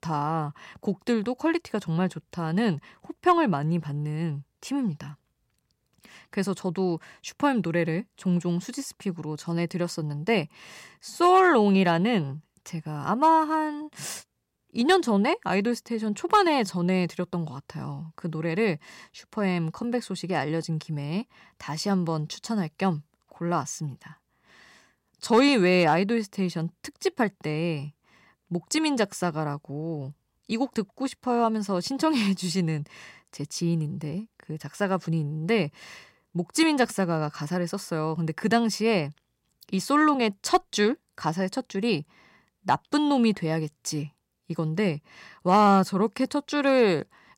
곡들도 퀄리티가 정말 좋다는 호평을 많이 받는 팀입니다. 그래서 저도 슈퍼엠 노래를 종종 수지스픽으로 전해드렸었는데 So Long이라는 제가 아마 한 2년 전에 아이돌스테이션 초반에 전해드렸던 것 같아요 그 노래를 슈퍼엠 컴백 소식에 알려진 김에 다시 한번 추천할 겸 골라왔습니다 저희 외 아이돌스테이션 특집할 때 목지민 작사가라고 이곡 듣고 싶어요 하면서 신청해 주시는 제 지인인데 그 작사가 분이 있는데 목지민 작사가가 가사를 썼어요. 근데 그 당시에 이 솔롱의 첫 줄, 가사의 첫 줄이 나쁜 놈이 돼야겠지 이건데 와 저렇게 첫 줄을